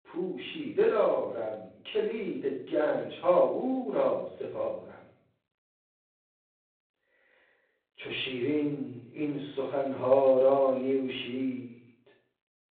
پوشیده دارم کلید گنج ها او را سپارم چو شیرین این سخن ها را نیوشید